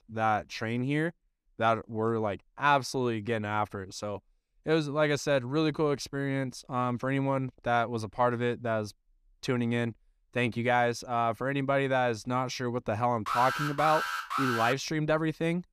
that train here that were like absolutely getting after it. So it was like I said, really cool experience um for anyone that was a part of it that was tuning in thank you guys uh, for anybody that is not sure what the hell i'm talking about we live streamed everything